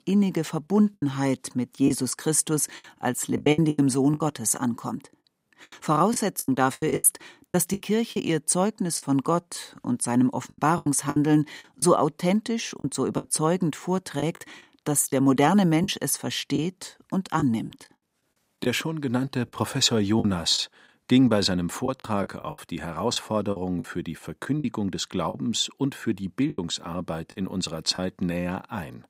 innige Verbundenheit mit Jesus Christus als lebendigem Sohn Gottes ankommt. Voraussetzung dafür ist, dass die Kirche ihr Zeugnis von Gott und seinem Offenbarungshandeln so authentisch und so überzeugend vorträgt, dass der moderne Mensch es versteht und annimmt. Der schon genannte Professor Jonas ging bei seinem Vortrag auf die Herausforderung für die Verkündigung des Glaubens und für die Bildungsarbeit in unserer Zeit näher ein.